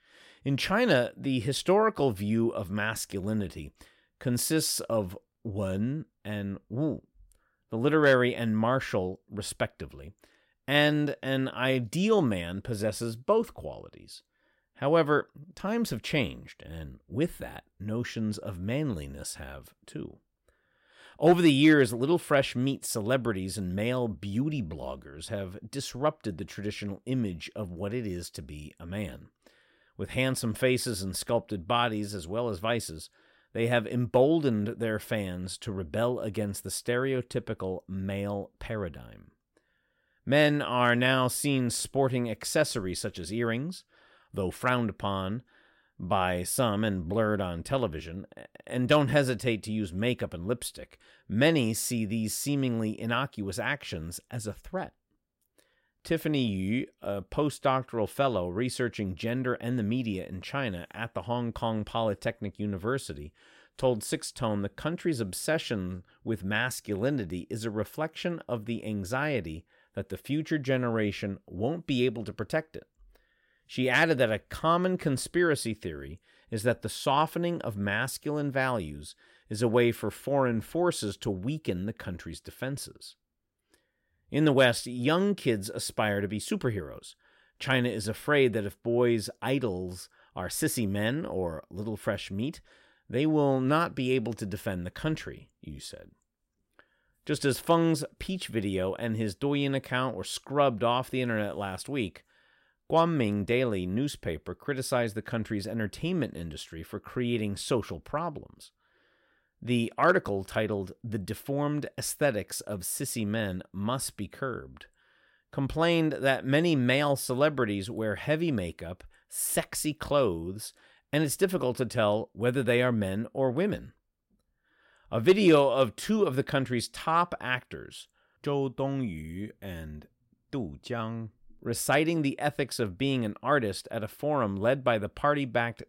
In China, the historical view of masculinity consists of. Wen and Wu, the literary and martial respectively, and an ideal man possesses both qualities. However, times have changed, and with that, notions of manliness have, too. Over the years, little fresh meat celebrities and male beauty bloggers have disrupted the traditional image of what it is to be a man. With handsome faces and sculpted bodies, as well as vices, they have emboldened their fans to rebel against the stereotypical male paradigm. Men are now seen sporting accessories such as earrings, though frowned upon by some and blurred on television, and don't hesitate to use makeup and lipstick. Many see these seemingly innocuous actions as a threat. Tiffany Yu, a postdoctoral fellow researching gender and the media in China at the Hong Kong Polytechnic University, told Sixtone Tone the country's obsession with masculinity is a reflection of the anxiety that the future generation won't be able to protect it. She added that a common conspiracy theory is that the softening of masculine values is a way for foreign forces to weaken the country's defenses. In the West, young kids aspire to be superheroes. China is afraid that if boys' idols are sissy men or little fresh meat, they will not be able to defend the country. You said, just as Feng's peach video and his Douyin account were scrubbed off the internet last week, Guangming Daily newspaper criticized the country's entertainment industry for creating social problems. The article titled The Deformed Aesthetics of Sissy Men Must Be Curbed complained that many male celebrities wear heavy makeup, sexy clothes, and it's difficult to tell whether they are men or women. A video of two of the country's top actors, Zhou Dongyu and Du Jiang, reciting the ethics of being an artist at a forum led by the party backed